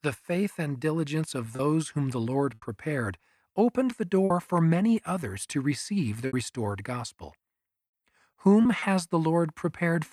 the faith and diligence of those whom the Lord prepared opened the door for many others to receive the restored gospel. Whom has the Lord prepared